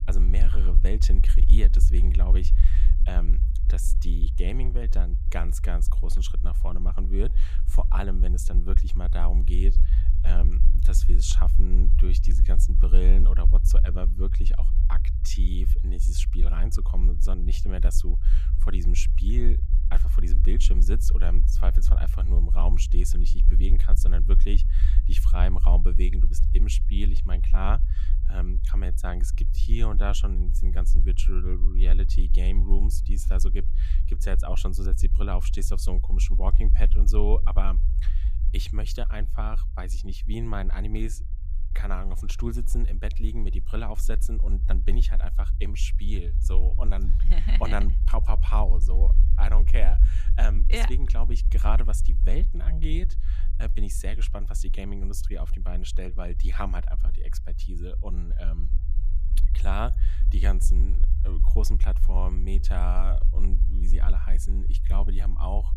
also mehrere Welten kreiert. Deswegen glaube ich, ähm, dass die Gaming-Welt da einen ganz, ganz großen Schritt nach vorne machen wird. Vor allem, wenn es dann wirklich mal darum geht. Dass wir es schaffen, durch diese ganzen Brillen oder whatsoever wirklich auch aktiv in dieses Spiel reinzukommen, sondern nicht nur mehr, dass du vor diesem Spiel einfach vor diesem Bildschirm sitzt oder im Zweifelsfall einfach nur im Raum stehst und dich nicht bewegen kannst, sondern wirklich dich frei im Raum bewegen. Du bist im Spiel. Ich meine, klar, ähm, kann man jetzt sagen, es gibt hier und da schon in diesen ganzen Virtual Reality Game Rooms, die es da so gibt, gibt es ja jetzt auch schon so, dass die Brille aufstehst auf so einem komischen Walking Pad und so, aber. Ich möchte einfach, weiß ich nicht, wie in meinen Animes, keine Ahnung, auf dem Stuhl sitzen, im Bett liegen, mir die Brille aufsetzen und dann bin ich halt einfach im Spiel. so Und dann, und dann pau, pau, pau. So, I don't care. Ähm, deswegen ja. glaube ich, gerade was die Welten angeht, äh, bin ich sehr gespannt, was die Gaming-Industrie auf die Beine stellt, weil die haben halt einfach die Expertise. Und ähm, klar, die ganzen äh, großen Plattformen, Meta und wie sie alle heißen, ich glaube, die haben auch